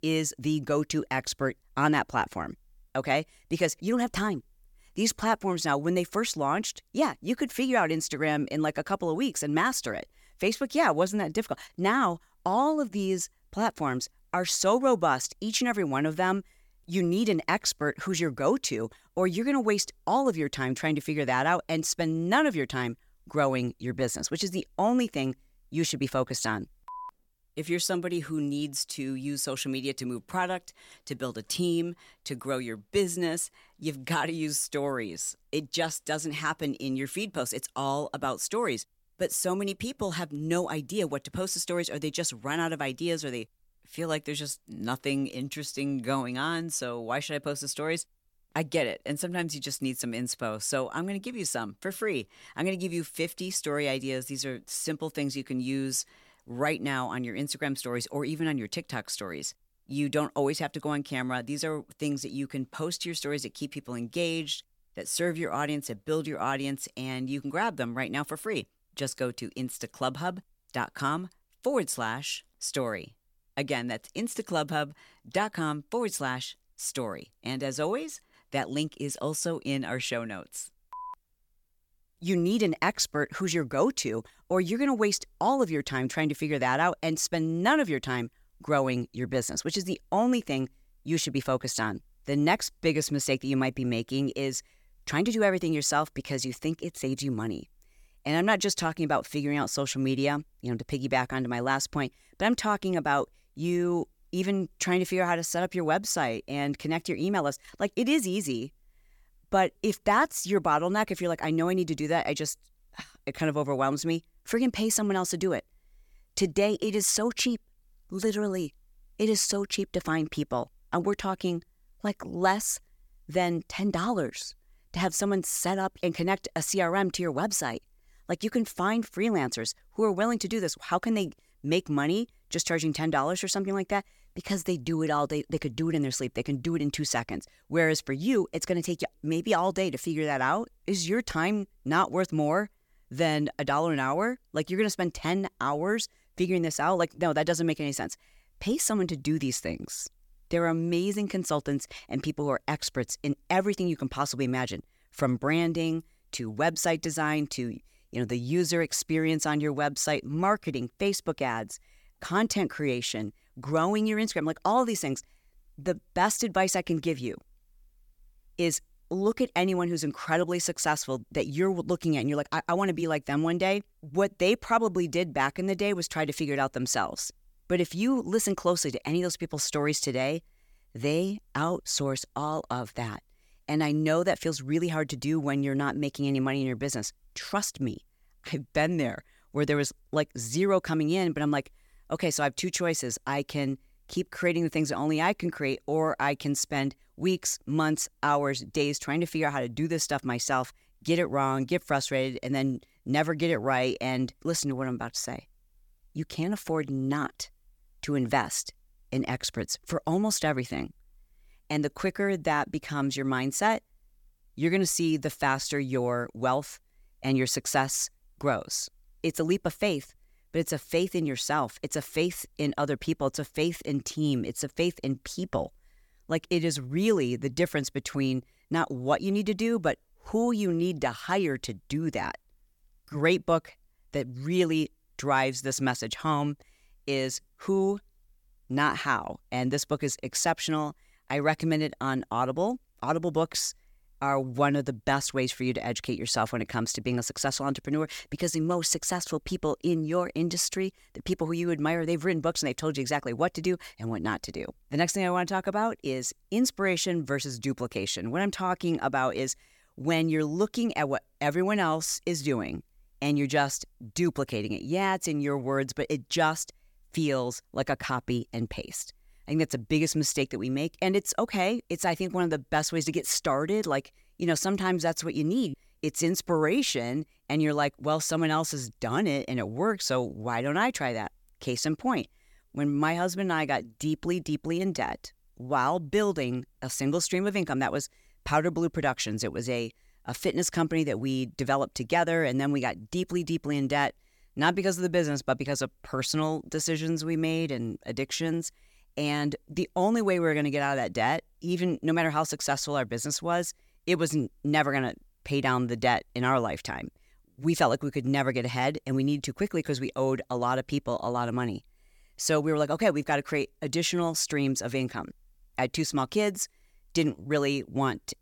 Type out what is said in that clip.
is the go to expert on that platform. Okay. Because you don't have time. These platforms now when they first launched, yeah, you could figure out Instagram in like a couple of weeks and master it. Facebook, yeah, wasn't that difficult. Now, all of these platforms are so robust, each and every one of them, you need an expert who's your go-to or you're going to waste all of your time trying to figure that out and spend none of your time growing your business, which is the only thing you should be focused on. If you're somebody who needs to use social media to move product, to build a team, to grow your business, you've got to use stories. It just doesn't happen in your feed posts. It's all about stories. But so many people have no idea what to post the stories, or they just run out of ideas, or they feel like there's just nothing interesting going on. So why should I post the stories? I get it. And sometimes you just need some inspo. So I'm going to give you some for free. I'm going to give you 50 story ideas. These are simple things you can use. Right now, on your Instagram stories or even on your TikTok stories, you don't always have to go on camera. These are things that you can post to your stories that keep people engaged, that serve your audience, that build your audience, and you can grab them right now for free. Just go to instaclubhub.com forward slash story. Again, that's instaclubhub.com forward slash story. And as always, that link is also in our show notes. You need an expert who's your go to, or you're gonna waste all of your time trying to figure that out and spend none of your time growing your business, which is the only thing you should be focused on. The next biggest mistake that you might be making is trying to do everything yourself because you think it saves you money. And I'm not just talking about figuring out social media, you know, to piggyback onto my last point, but I'm talking about you even trying to figure out how to set up your website and connect your email list. Like, it is easy but if that's your bottleneck if you're like i know i need to do that i just it kind of overwhelms me freaking pay someone else to do it today it is so cheap literally it is so cheap to find people and we're talking like less than $10 to have someone set up and connect a crm to your website like you can find freelancers who are willing to do this how can they make money just charging 10 dollars or something like that because they do it all day they could do it in their sleep they can do it in 2 seconds whereas for you it's going to take you maybe all day to figure that out is your time not worth more than a dollar an hour like you're going to spend 10 hours figuring this out like no that doesn't make any sense pay someone to do these things there are amazing consultants and people who are experts in everything you can possibly imagine from branding to website design to you know the user experience on your website marketing facebook ads Content creation, growing your Instagram, like all these things. The best advice I can give you is look at anyone who's incredibly successful that you're looking at and you're like, I, I want to be like them one day. What they probably did back in the day was try to figure it out themselves. But if you listen closely to any of those people's stories today, they outsource all of that. And I know that feels really hard to do when you're not making any money in your business. Trust me, I've been there where there was like zero coming in, but I'm like, okay so i have two choices i can keep creating the things that only i can create or i can spend weeks months hours days trying to figure out how to do this stuff myself get it wrong get frustrated and then never get it right and listen to what i'm about to say you can't afford not to invest in experts for almost everything and the quicker that becomes your mindset you're going to see the faster your wealth and your success grows it's a leap of faith But it's a faith in yourself. It's a faith in other people. It's a faith in team. It's a faith in people. Like it is really the difference between not what you need to do, but who you need to hire to do that. Great book that really drives this message home is Who Not How. And this book is exceptional. I recommend it on Audible, Audible Books. Are one of the best ways for you to educate yourself when it comes to being a successful entrepreneur because the most successful people in your industry, the people who you admire, they've written books and they've told you exactly what to do and what not to do. The next thing I want to talk about is inspiration versus duplication. What I'm talking about is when you're looking at what everyone else is doing and you're just duplicating it. Yeah, it's in your words, but it just feels like a copy and paste. I think that's the biggest mistake that we make. And it's okay. It's, I think, one of the best ways to get started. Like, you know, sometimes that's what you need it's inspiration. And you're like, well, someone else has done it and it works. So why don't I try that? Case in point, when my husband and I got deeply, deeply in debt while building a single stream of income, that was Powder Blue Productions, it was a, a fitness company that we developed together. And then we got deeply, deeply in debt, not because of the business, but because of personal decisions we made and addictions. And the only way we were gonna get out of that debt, even no matter how successful our business was, it was never gonna pay down the debt in our lifetime. We felt like we could never get ahead and we needed to quickly because we owed a lot of people a lot of money. So we were like, okay, we've gotta create additional streams of income. I had two small kids, didn't really want